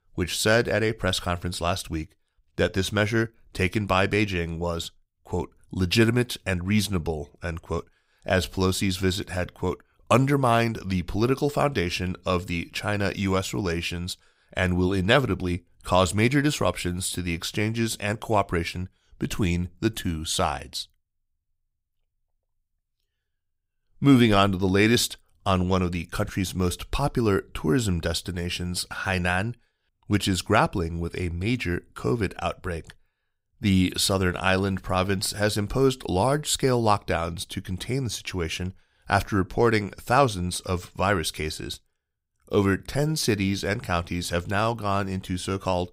which said at a press conference last week that this measure taken by Beijing was quote, legitimate and reasonable, end quote, as Pelosi's visit had quote, undermined the political foundation of the China-U.S. relations and will inevitably cause major disruptions to the exchanges and cooperation. Between the two sides. Moving on to the latest on one of the country's most popular tourism destinations, Hainan, which is grappling with a major COVID outbreak. The Southern Island Province has imposed large scale lockdowns to contain the situation after reporting thousands of virus cases. Over 10 cities and counties have now gone into so called